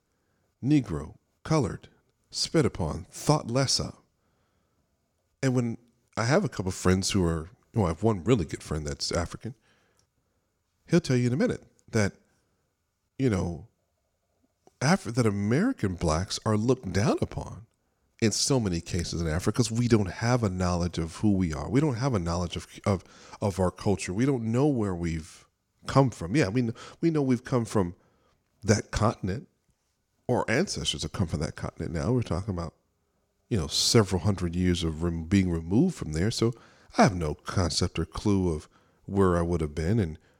Negro, colored, spit upon, thought less of. And when I have a couple of friends who are, you well, know, I have one really good friend that's African. He'll tell you in a minute that, you know. Africa that American blacks are looked down upon in so many cases in Africa because we don't have a knowledge of who we are. We don't have a knowledge of of of our culture. We don't know where we've come from. Yeah, we I mean, we know we've come from that continent, or ancestors have come from that continent. Now we're talking about you know several hundred years of rem- being removed from there. So I have no concept or clue of where I would have been and